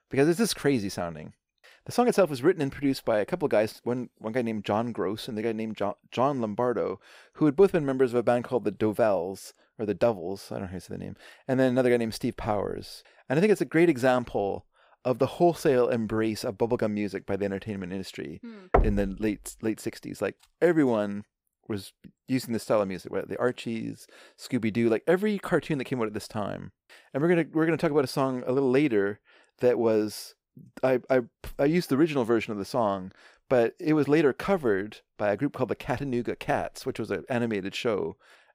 because it's this crazy sounding. The song itself was written and produced by a couple of guys, one one guy named John Gross and the guy named John, John Lombardo, who had both been members of a band called the Dovells or the Devils, I don't know how to say the name, and then another guy named Steve Powers. And I think it's a great example. Of the wholesale embrace of bubblegum music by the entertainment industry hmm. in the late late 60s, like everyone was using this style of music, right? the Archies, Scooby Doo, like every cartoon that came out at this time. And we're gonna we're gonna talk about a song a little later that was, I I, I used the original version of the song, but it was later covered by a group called the Cattanooga Cats, which was an animated show.